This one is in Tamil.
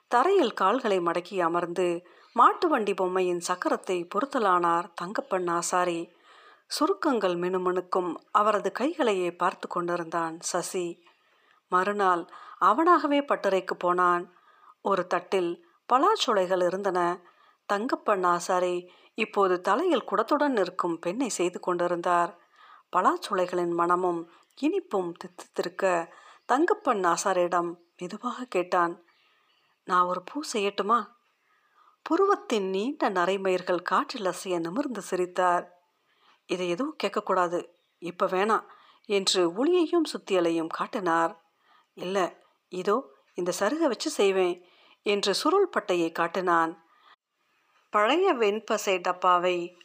தரையில் கால்களை மடக்கி அமர்ந்து மாட்டுவண்டி பொம்மையின் சக்கரத்தை பொறுத்தலானார் தங்கப்பன் ஆசாரி சுருக்கங்கள் மினுமினுக்கும் அவரது கைகளையே பார்த்து கொண்டிருந்தான் சசி மறுநாள் அவனாகவே பட்டறைக்கு போனான் ஒரு தட்டில் பலாச்சொலைகள் இருந்தன தங்கப்பன் ஆசாரி இப்போது தலையில் குடத்துடன் நிற்கும் பெண்ணை செய்து கொண்டிருந்தார் பலாச்சுளைகளின் மனமும் இனிப்பும் தித்து திருக்க தங்கப்பன் நாசாரிடம் மெதுவாக கேட்டான் நான் ஒரு பூ செய்யட்டுமா புருவத்தின் நீண்ட நரைமயிர்கள் காற்றில் அசைய நிமிர்ந்து சிரித்தார் இதை எதுவும் கேட்கக்கூடாது இப்போ வேணாம் என்று ஒளியையும் சுத்தியலையும் காட்டினார் இல்லை இதோ இந்த சருகை வச்சு செய்வேன் என்று சுருள் பட்டையை காட்டினான் பழைய வெண்பசை டப்பாவை